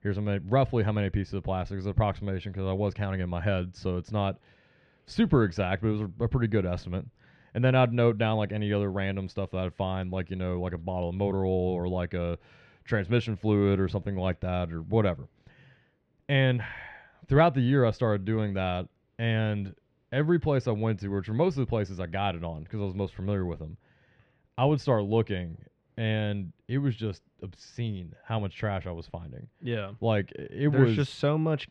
here's how many, roughly how many pieces of plastic is an approximation because i was counting in my head so it's not super exact but it was a pretty good estimate and then i'd note down like any other random stuff that i'd find like you know like a bottle of motor oil or like a transmission fluid or something like that or whatever and throughout the year i started doing that and every place i went to which were most of the places i got it on because i was most familiar with them I would start looking, and it was just obscene how much trash I was finding. Yeah, like it There's was just so much